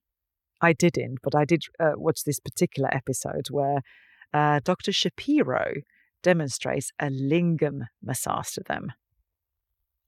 I didn't, but I did uh, watch this particular episode where uh, Doctor Shapiro demonstrates a lingam massage to them.